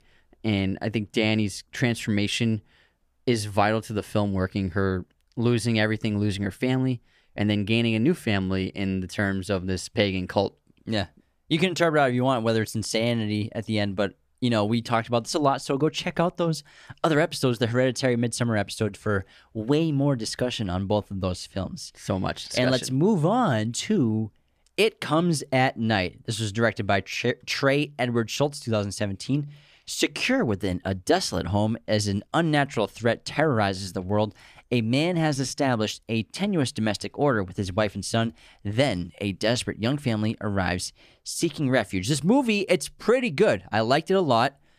and i think danny's transformation is vital to the film working her losing everything losing her family and then gaining a new family in the terms of this pagan cult yeah you can interpret it how you want whether it's insanity at the end but you know, we talked about this a lot, so go check out those other episodes, the Hereditary Midsummer episode, for way more discussion on both of those films. So much. Discussion. And let's move on to It Comes at Night. This was directed by Trey Edward Schultz, 2017. Secure within a desolate home as an unnatural threat terrorizes the world. A man has established a tenuous domestic order with his wife and son. Then a desperate young family arrives seeking refuge. This movie, it's pretty good. I liked it a lot.